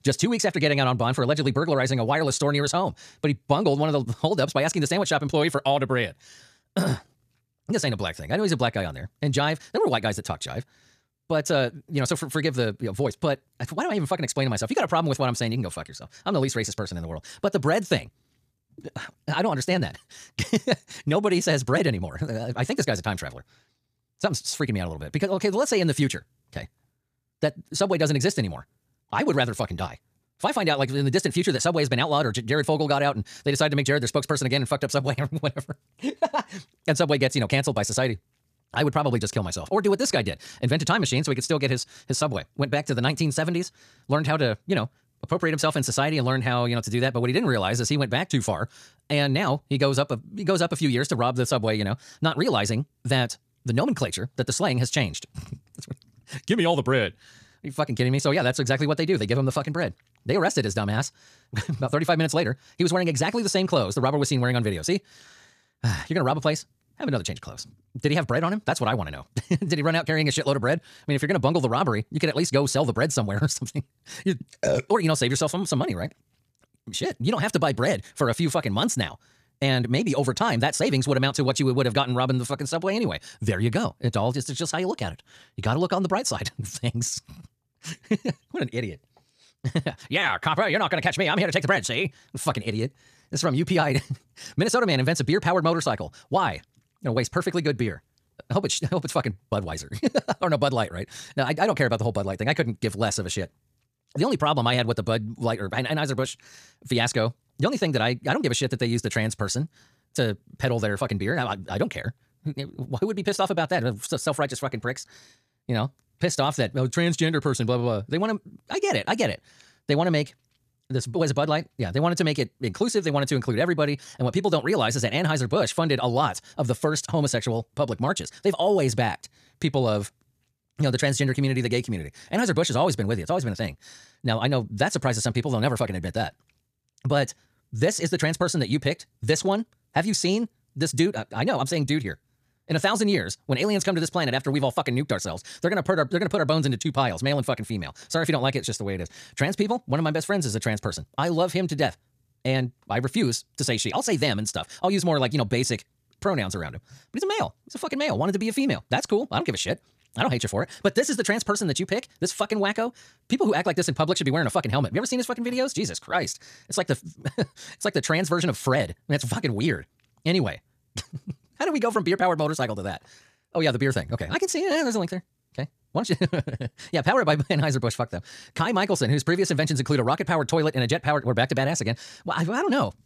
just two weeks after getting out on bond for allegedly burglarizing a wireless store near his home but he bungled one of the holdups by asking the sandwich shop employee for all the bread this ain't a black thing i know he's a black guy on there and jive there were white guys that talked jive but uh, you know so for, forgive the you know, voice but why do I even fucking explain to myself? If you got a problem with what I'm saying? You can go fuck yourself. I'm the least racist person in the world. But the bread thing, I don't understand that. Nobody says bread anymore. I think this guy's a time traveler. Something's freaking me out a little bit because, okay, let's say in the future, okay, that Subway doesn't exist anymore. I would rather fucking die. If I find out, like in the distant future, that Subway has been outlawed, or J- Jared Fogle got out and they decided to make Jared their spokesperson again and fucked up Subway or whatever, and Subway gets you know canceled by society, I would probably just kill myself or do what this guy did: invent a time machine so he could still get his his Subway. Went back to the 1970s, learned how to you know appropriate himself in society and learned how you know to do that. But what he didn't realize is he went back too far. And now he goes up a he goes up a few years to rob the subway, you know, not realizing that the nomenclature that the slang has changed. that's what, give me all the bread. Are you fucking kidding me? So yeah, that's exactly what they do. They give him the fucking bread. They arrested his dumbass. About thirty five minutes later, he was wearing exactly the same clothes the robber was seen wearing on video. See? You're gonna rob a place? Have another change of clothes. Did he have bread on him? That's what I want to know. Did he run out carrying a shitload of bread? I mean, if you're going to bungle the robbery, you could at least go sell the bread somewhere or something. you or you know, save yourself some, some money, right? Shit, you don't have to buy bread for a few fucking months now. And maybe over time that savings would amount to what you would have gotten robbing the fucking subway anyway. There you go. It all just it's just how you look at it. You gotta look on the bright side of things. what an idiot. yeah, copper, you're not gonna catch me. I'm here to take the bread, see? Fucking idiot. This is from UPI. Minnesota man invents a beer powered motorcycle. Why? you gonna waste perfectly good beer. I hope, it sh- I hope it's fucking Budweiser. or no, Bud Light, right? No, I, I don't care about the whole Bud Light thing. I couldn't give less of a shit. The only problem I had with the Bud Light or Anheuser-Busch fiasco, the only thing that I, I don't give a shit that they used a trans person to peddle their fucking beer. I I don't care. Who, who would be pissed off about that? Self-righteous fucking pricks. You know? Pissed off that you know, transgender person, blah, blah, blah. They want to, I get it, I get it. They want to make this, was a Bud Light? Yeah, they wanted to make it, inclusive, they wanted to include everybody. And what people don't realize is that Anheuser Busch funded a lot of the first homosexual public marches. They've always backed people of, you know, the transgender community, the gay community. Anheuser Busch has always been with you. It's always been a thing. Now I know that surprises some people. They'll never fucking admit that. But this is the trans person that you picked. This one? Have you seen this dude I, I know i'm saying dude here in a thousand years when aliens come to this planet after we've all fucking nuked ourselves they're going to put our they're going to put our bones into two piles male and fucking female sorry if you don't like it it's just the way it is trans people one of my best friends is a trans person i love him to death and i refuse to say she i'll say them and stuff i'll use more like you know basic pronouns around him but he's a male a fucking male wanted to be a female that's cool i don't give a shit i don't hate you for it but this is the trans person that you pick this fucking wacko people who act like this in public should be wearing a fucking helmet have you ever seen his fucking videos jesus christ it's like the it's like the trans version of fred that's I mean, fucking weird anyway how do we go from beer powered motorcycle to that oh yeah the beer thing okay i can see eh, there's a link there why don't you? yeah, power it by Anheuser-Busch. Fuck them. Kai Michelson, whose previous inventions include a rocket-powered toilet and a jet-powered. We're back to badass again. Well, I, I don't know.